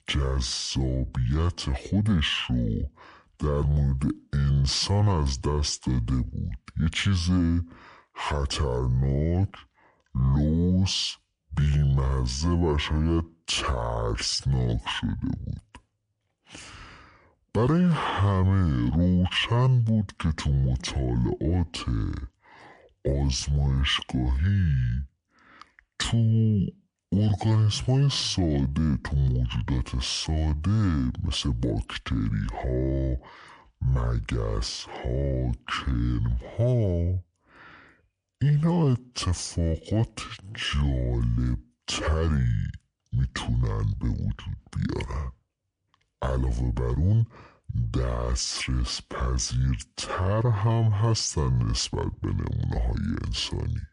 جذابیت خودش رو در مورد انسان از دست داده بود یه چیز خطرناک، لوس، بیمزه و شاید ترسناک شده بود برای همه روشن بود که تو مطالعات آزمایشگاهی تو ارگانیسم های ساده تو موجودات ساده مثل باکتری ها، مگس ها، کرم ها اینا اتفاقات جالب تری میتونن به وجود بیارن علاوه بر اون دسترس پذیر تر هم هستن نسبت به نمونه های انسانی